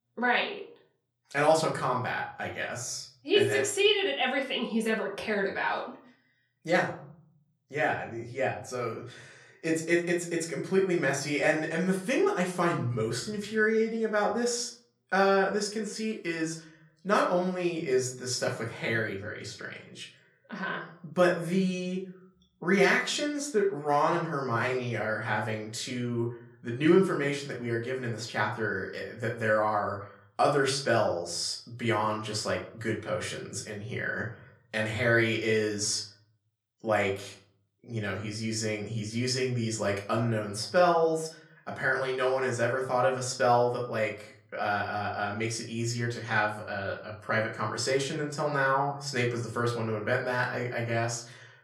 right and also combat i guess he's and, succeeded uh, at everything he's ever cared about yeah yeah yeah so it's it's it's completely messy and and the thing that i find most infuriating about this is uh this conceit is not only is the stuff with harry very strange uh-huh. but the reactions that ron and hermione are having to the new information that we are given in this chapter that there are other spells beyond just like good potions in here and harry is like you know he's using he's using these like unknown spells apparently no one has ever thought of a spell that like uh, uh, uh makes it easier to have a, a private conversation until now snape was the first one to invent that I, I guess